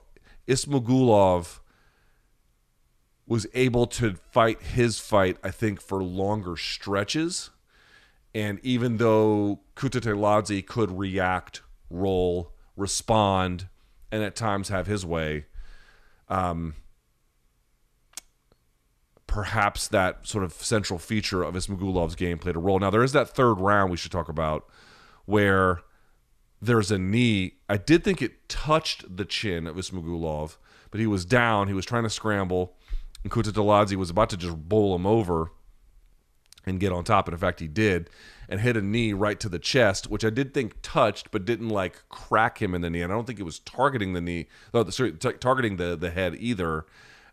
Ismogulov was able to fight his fight, I think, for longer stretches. And even though Kutateladze could react, roll, respond, and at times have his way, um, Perhaps that sort of central feature of Ismogulov's game played a role. Now, there is that third round we should talk about where there's a knee. I did think it touched the chin of Ismogulov, but he was down. He was trying to scramble. And Kutatuladze was about to just bowl him over and get on top. And in fact, he did and hit a knee right to the chest, which I did think touched, but didn't like crack him in the knee. And I don't think it was targeting the knee, sorry, t- targeting the, the head either.